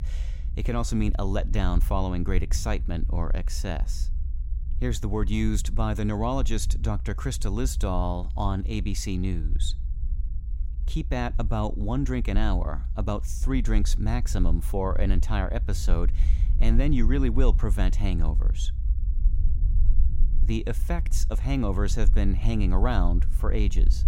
It can also mean a letdown following great excitement or excess. Here's the word used by the neurologist Dr. Krista Lisdahl on ABC News. Keep at about one drink an hour, about three drinks maximum for an entire episode, and then you really will prevent hangovers. The effects of hangovers have been hanging around for ages.